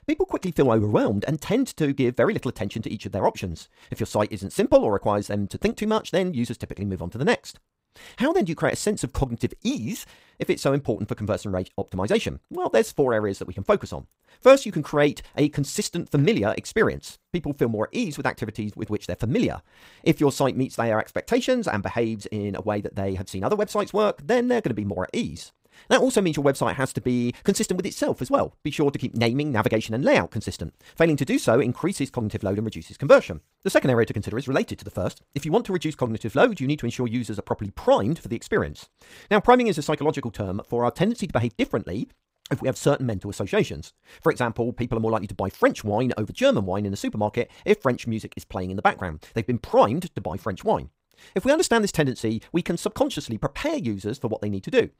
people quickly feel overwhelmed and tend to give very little attention to each of their options. If your site isn't simple or requires them to think too much, then users typically move on to the next how then do you create a sense of cognitive ease if it's so important for conversion rate optimization well there's four areas that we can focus on first you can create a consistent familiar experience people feel more at ease with activities with which they're familiar if your site meets their expectations and behaves in a way that they have seen other websites work then they're going to be more at ease that also means your website has to be consistent with itself as well. Be sure to keep naming, navigation, and layout consistent. Failing to do so increases cognitive load and reduces conversion. The second area to consider is related to the first. If you want to reduce cognitive load, you need to ensure users are properly primed for the experience. Now, priming is a psychological term for our tendency to behave differently if we have certain mental associations. For example, people are more likely to buy French wine over German wine in a supermarket if French music is playing in the background. They've been primed to buy French wine. If we understand this tendency, we can subconsciously prepare users for what they need to do.